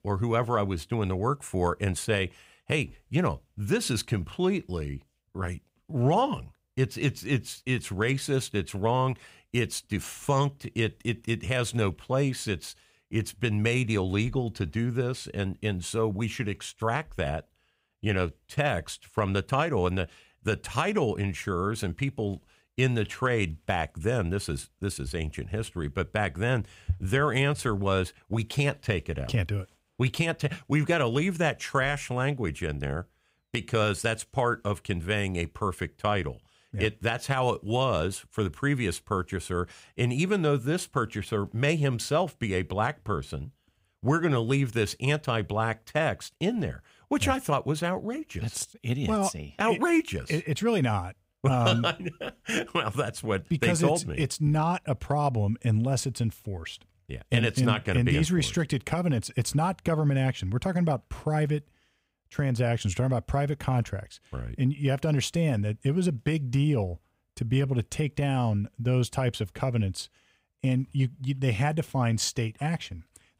or whoever i was doing the work for and say hey you know this is completely right wrong it's, it's, it's, it's racist, it's wrong, it's defunct, it, it, it has no place. It's, it's been made illegal to do this. And, and so we should extract that you know text from the title. And the, the title insurers and people in the trade back then, this is this is ancient history, but back then their answer was, we can't take it out. can't do it.'t we ta- We've got to leave that trash language in there because that's part of conveying a perfect title. Yeah. It, that's how it was for the previous purchaser, and even though this purchaser may himself be a black person, we're going to leave this anti-black text in there, which yeah. I thought was outrageous. That's idiocy. Well, outrageous. It, it, it's really not. Um, well, that's what because they told it's, me. It's not a problem unless it's enforced. Yeah, and, and it's and, not going to be. These enforced. restricted covenants. It's not government action. We're talking about private. Transactions. We're talking about private contracts, right. and you have to understand that it was a big deal to be able to take down those types of covenants, and you—they you, had to find state action,